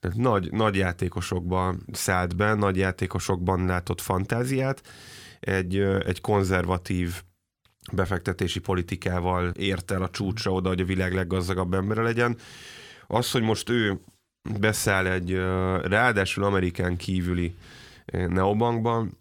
nagy, nagy játékosokban szállt be, nagy játékosokban látott fantáziát, egy, egy konzervatív befektetési politikával ért el a csúcsa oda, hogy a világ leggazdagabb embere legyen. Az, hogy most ő beszáll egy ráadásul amerikán kívüli Neobankban,